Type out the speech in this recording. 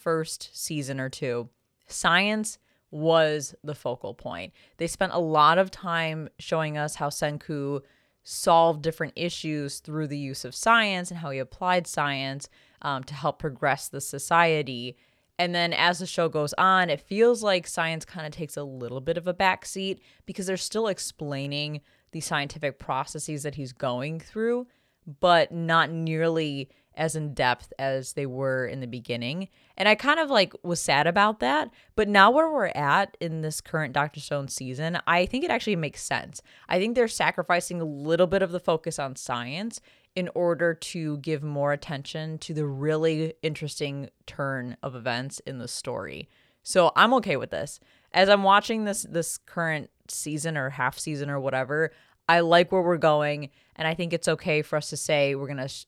first season or two science was the focal point they spent a lot of time showing us how senku solved different issues through the use of science and how he applied science um, to help progress the society and then as the show goes on it feels like science kind of takes a little bit of a backseat because they're still explaining the scientific processes that he's going through but not nearly as in depth as they were in the beginning. And I kind of like was sad about that, but now where we're at in this current Doctor Stone season, I think it actually makes sense. I think they're sacrificing a little bit of the focus on science in order to give more attention to the really interesting turn of events in the story. So, I'm okay with this. As I'm watching this this current season or half season or whatever, I like where we're going, and I think it's okay for us to say we're gonna,